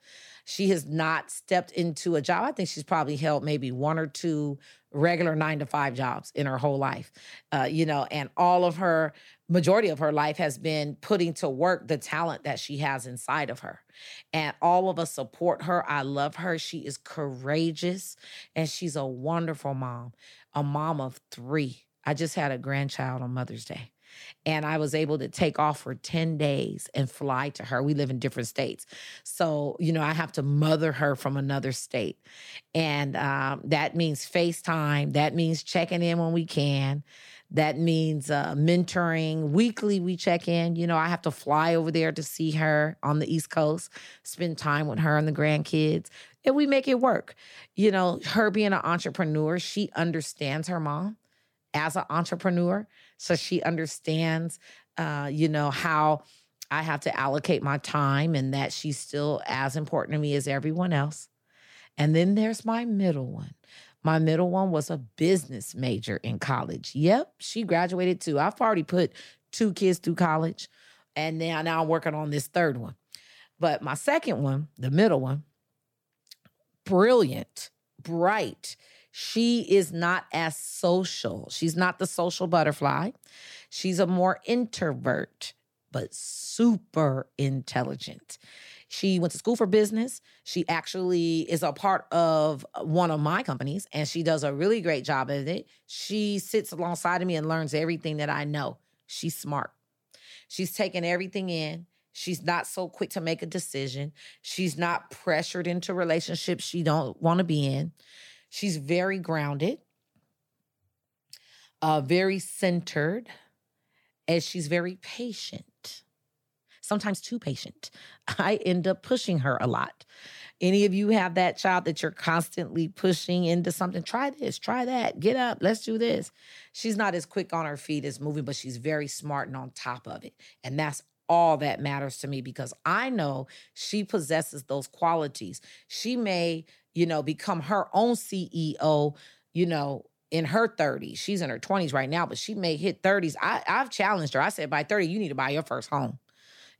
She has not stepped into a job. I think she's probably held maybe one or two. Regular nine to five jobs in her whole life. Uh, you know, and all of her, majority of her life has been putting to work the talent that she has inside of her. And all of us support her. I love her. She is courageous and she's a wonderful mom, a mom of three. I just had a grandchild on Mother's Day. And I was able to take off for 10 days and fly to her. We live in different states. So, you know, I have to mother her from another state. And um, that means FaceTime. That means checking in when we can. That means uh, mentoring. Weekly, we check in. You know, I have to fly over there to see her on the East Coast, spend time with her and the grandkids. And we make it work. You know, her being an entrepreneur, she understands her mom as an entrepreneur so she understands uh you know how i have to allocate my time and that she's still as important to me as everyone else and then there's my middle one my middle one was a business major in college yep she graduated too i've already put two kids through college and now, now i'm working on this third one but my second one the middle one brilliant bright she is not as social. She's not the social butterfly. She's a more introvert, but super intelligent. She went to school for business. She actually is a part of one of my companies, and she does a really great job of it. She sits alongside of me and learns everything that I know. She's smart. She's taking everything in. She's not so quick to make a decision. She's not pressured into relationships she don't want to be in. She's very grounded, uh, very centered, and she's very patient, sometimes too patient. I end up pushing her a lot. Any of you have that child that you're constantly pushing into something? Try this, try that, get up, let's do this. She's not as quick on her feet as moving, but she's very smart and on top of it. And that's all that matters to me because I know she possesses those qualities. She may you know become her own CEO you know in her 30s she's in her 20s right now but she may hit 30s I I've challenged her I said by 30 you need to buy your first home.